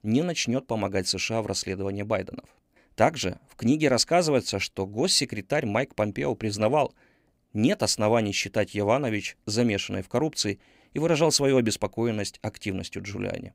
не начнет помогать США в расследовании Байденов. Также в книге рассказывается, что госсекретарь Майк Помпео признавал, нет оснований считать Иванович замешанной в коррупции и выражал свою обеспокоенность активностью Джулиани.